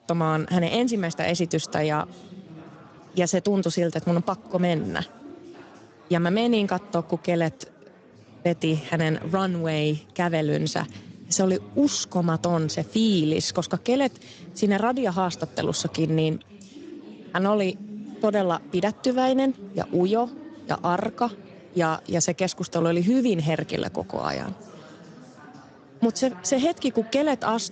hänen ensimmäistä esitystä ja, ja se tuntui siltä, että mun on pakko mennä. Ja mä menin katsoa, kun kelet veti hänen runway-kävelynsä ja se oli uskomaton se fiilis, koska kelet siinä radiohaastattelussakin, niin hän oli todella pidättyväinen ja ujo ja arka ja, ja se keskustelu oli hyvin herkillä koko ajan. Mutta se, se hetki, kun Kelet